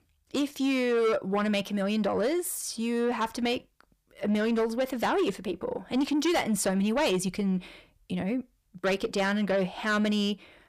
if you want to make a million dollars you have to make a million dollars worth of value for people and you can do that in so many ways you can you know break it down and go how many